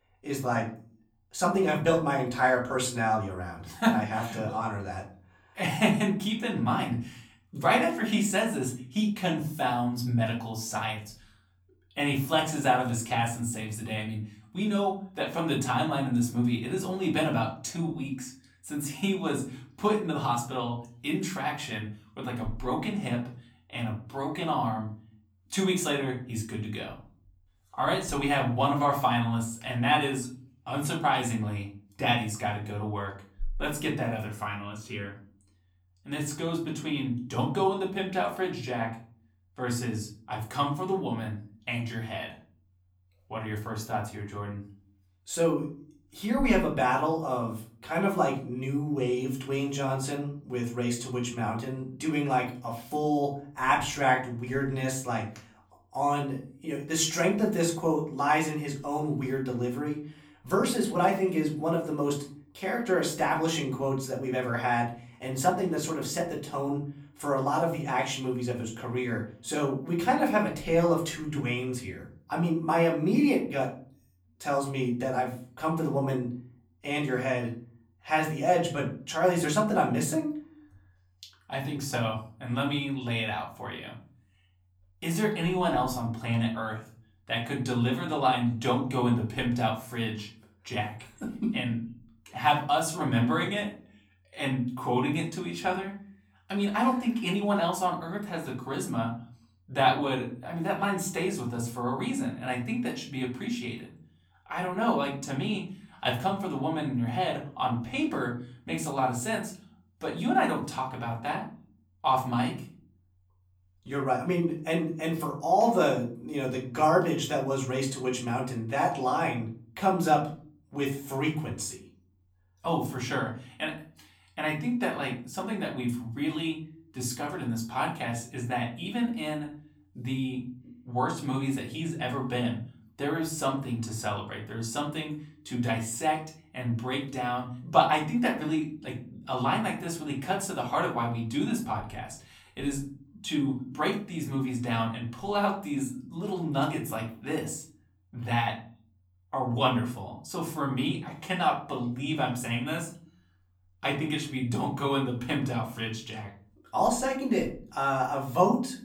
is like something I've built my entire personality around. And I have to honor that. and keep in mind, right after he says this, he confounds medical science and he flexes out of his cast and saves the day. I mean, we know that from the timeline in this movie, it has only been about two weeks since he was put into the hospital in traction with like a broken hip and a broken arm two weeks later he's good to go all right so we have one of our finalists and that is unsurprisingly daddy's gotta go to work let's get that other finalist here and this goes between don't go in the pimped out fridge jack versus i've come for the woman and your head what are your first thoughts here jordan. so. Here we have a battle of kind of like new wave Dwayne Johnson with Race to Witch Mountain doing like a full abstract weirdness. Like, on, you know, the strength of this quote lies in his own weird delivery versus what I think is one of the most character establishing quotes that we've ever had and something that sort of set the tone for a lot of the action movies of his career. So we kind of have a tale of two Dwaynes here. I mean, my immediate gut. Tells me that I've come for the woman and your head has the edge. But, Charlie, is there something I'm missing? I think so. And let me lay it out for you. Is there anyone else on planet Earth that could deliver the line, Don't go in the pimped out fridge, Jack, and have us remembering it and quoting it to each other? I mean, I don't think anyone else on Earth has the charisma that would. I mean, that line stays with us for a reason. And I think that should be appreciated. I don't know like to me I've come for the woman in your head on paper makes a lot of sense but you and I don't talk about that off mic you're right I mean and and for all the you know the garbage that was Race to Witch mountain that line comes up with frequency oh for sure and and I think that like something that we've really discovered in this podcast is that even in the worst movies that he's ever been there is something to celebrate. There is something to dissect and break down. But I think that really, like a line like this, really cuts to the heart of why we do this podcast. It is to break these movies down and pull out these little nuggets like this that are wonderful. So for me, I cannot believe I'm saying this. I think it should be don't go in the pimped out fridge, Jack. I'll second it uh, a vote